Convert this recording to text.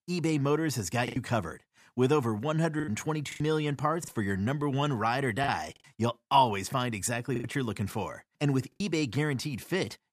eBay Motors has got you covered. With over 122 million parts for your number one ride or die, you'll always find exactly what you're looking for. And with eBay Guaranteed Fit,